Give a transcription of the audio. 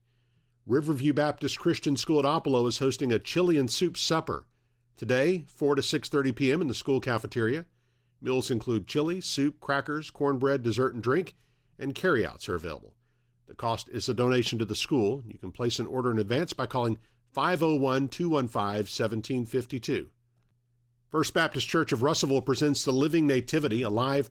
Riverview Baptist Christian School at Apollo is hosting a chili and soup supper today, 4 to 6:30 p.m. in the school cafeteria. Meals include chili, soup, crackers, cornbread, dessert, and drink, and carryouts are available the cost is a donation to the school. you can place an order in advance by calling 501-215-1752. first baptist church of russellville presents the living nativity, a live